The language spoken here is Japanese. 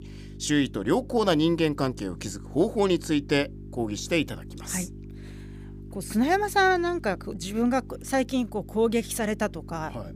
周囲と良好な人間関係を築く方法について講義していただきます。はい砂山さんはなんか自分が最近こう攻撃されたとか、はい